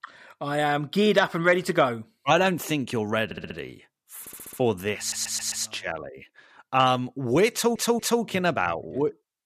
I am geared up and ready to go. I don't think you're ready for this, Chelly. Oh. Um, we're talking about,